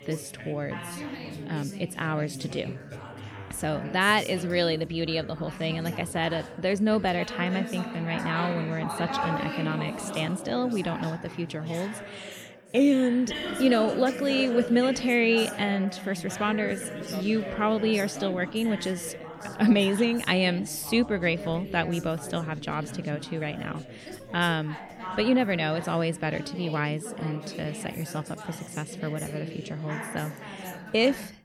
this towards—it's um, ours to do. So, that is really the beauty of the whole thing. And, like I said, there's no better time, I think, than right now when we're in such an economic standstill. We don't know what the future holds. And, you know, luckily with military and first responders, you probably are still working, which is amazing. I am super grateful that we both still have jobs to go to right now. Um, but you never know. It's always better to be wise and to set yourself up for success for whatever the future holds. So, if